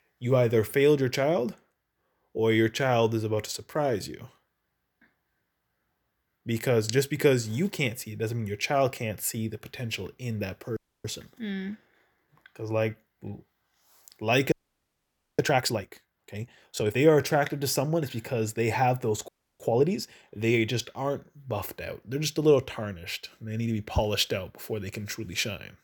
You either failed your child or your child is about to surprise you. Because just because you can't see it doesn't mean your child can't see the potential in that person. Because mm. like, ooh, like attracts like, okay? So if they are attracted to someone, it's because they have those qualities. They just aren't buffed out. They're just a little tarnished. And they need to be polished out before they can truly shine.